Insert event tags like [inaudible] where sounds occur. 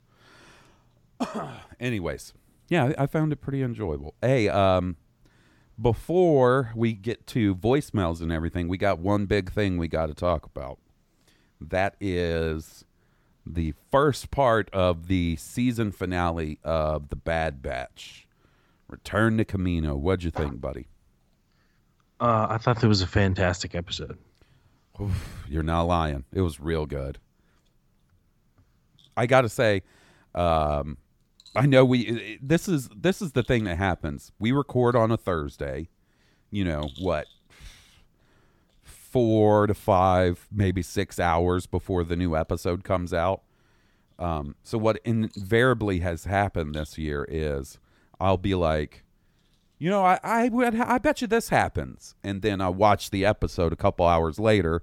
[sighs] anyways, yeah, I found it pretty enjoyable. hey, um before we get to voicemails and everything, we got one big thing we gotta talk about that is the first part of the season finale of the Bad batch. Return to Camino. What'd you think, buddy? Uh, I thought it was a fantastic episode. Oof, you're not lying. It was real good. I got to say, um, I know we. It, it, this is this is the thing that happens. We record on a Thursday. You know what? Four to five, maybe six hours before the new episode comes out. Um, so, what invariably has happened this year is. I'll be like, you know, I, I, would ha- I bet you this happens. And then I watch the episode a couple hours later,